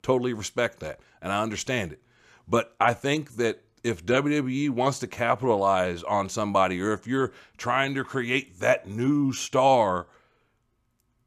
totally respect that. And I understand it. But I think that if WWE wants to capitalize on somebody, or if you're trying to create that new star,